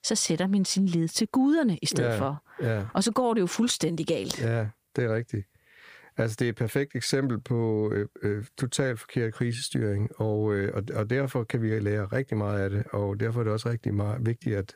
så sætter man sin lid til guderne i stedet ja, for. Ja. Og så går det jo fuldstændig galt. Ja, det er rigtigt. Altså det er et perfekt eksempel på øh, øh, totalt forkert krisestyring, og, øh, og derfor kan vi lære rigtig meget af det, og derfor er det også rigtig meget vigtigt at